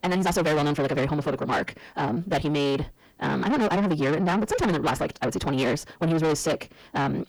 and then he's also very well known for like a very homophobic remark. Um, that he made, um, I don't know, I don't have the year written down, but sometime in the last like I would say 20 years when he was really sick, um,